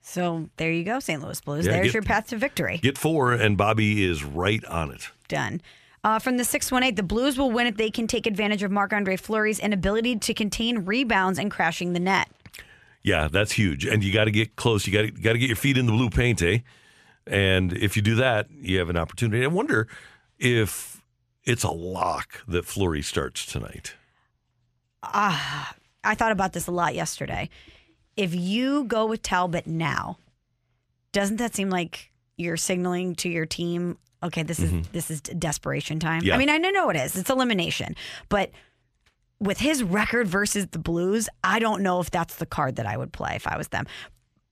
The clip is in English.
So there you go, St. Louis Blues. Yeah, There's get, your path to victory. Get four, and Bobby is right on it. Done. Uh, from the six one eight, the Blues will win if they can take advantage of Marc Andre Fleury's inability to contain rebounds and crashing the net. Yeah, that's huge. And you gotta get close. You gotta, gotta get your feet in the blue paint, eh? And if you do that, you have an opportunity. I wonder if it's a lock that Fleury starts tonight. Ah uh, I thought about this a lot yesterday. If you go with Talbot now, doesn't that seem like you're signaling to your team? Okay, this is mm-hmm. this is desperation time. Yeah. I mean, I know it is. It's elimination. But with his record versus the Blues, I don't know if that's the card that I would play if I was them.